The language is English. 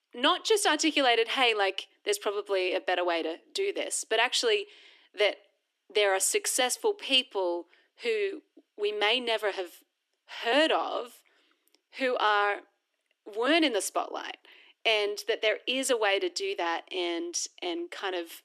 Not just articulated, "Hey, like there's probably a better way to do this," but actually, that there are successful people who we may never have heard of, who are weren't in the spotlight, and that there is a way to do that and and kind of